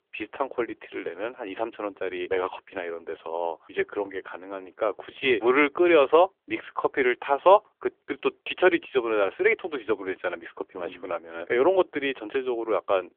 비슷한 퀄리티를 내는 한 2, 3천 원짜리 메가 커피나 이런 데서 이제 그런 게 가능하니까 굳이 물을 끓여서 믹스커피를 타서 그, 그리고 또 뒷처리 지저분하잖아. 쓰레기통도 지저분해지잖아. 믹스커피 마시고 음. 나면. 그러니까 이런 것들이 전체적으로 약간